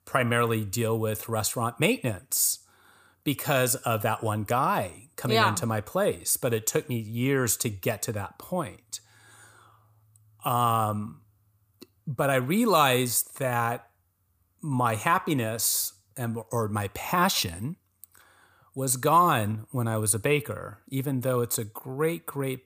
primarily deal with restaurant maintenance because of that one guy coming yeah. into my place. But it took me years to get to that point. Um. But I realized that my happiness and, or my passion was gone when I was a baker even though it's a great great